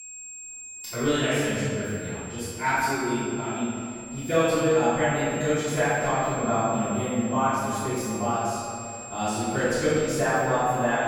a really nice finish from Griffin Yao. Just absolutely, I mean, he fell to it. Uh, apparently, the coaching staff had talked to him about you know getting in the box. There's space in the box, uh, so he credits coaching staff a lot for that.